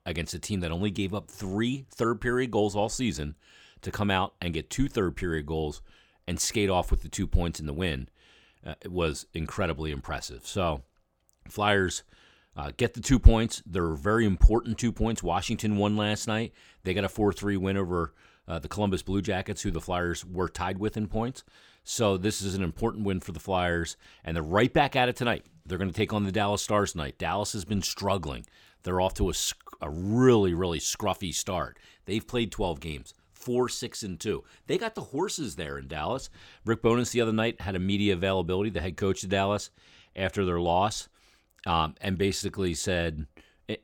against a team that only gave up three third period goals all season, to come out and get two third period goals and skate off with the two points in the win uh, it was incredibly impressive. So, Flyers. Uh, get the two points they're very important two points washington won last night they got a 4-3 win over uh, the columbus blue jackets who the flyers were tied with in points so this is an important win for the flyers and they're right back at it tonight they're going to take on the dallas stars tonight dallas has been struggling they're off to a, a really really scruffy start they've played 12 games four six and two they got the horses there in dallas rick bonus the other night had a media availability the head coach of dallas after their loss um, and basically said,